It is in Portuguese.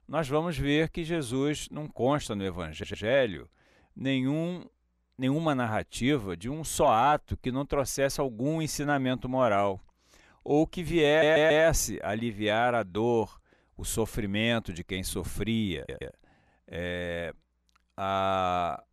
nós vamos ver que Jesus não consta no Evangelho nenhum, nenhuma narrativa de um só ato que não trouxesse algum ensinamento moral ou que viesse aliviar a dor, o sofrimento de quem sofria é, a